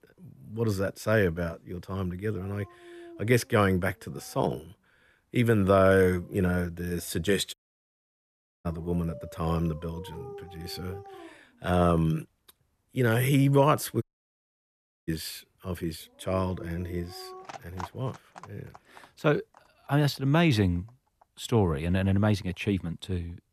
what does that say about your time together? And I, I guess going back to the song, even though you know the suggestions another woman at the time, the Belgian producer, um, you know he writes with his of his child and his and his wife. Yeah. So, I mean, that's an amazing story and, and an amazing achievement to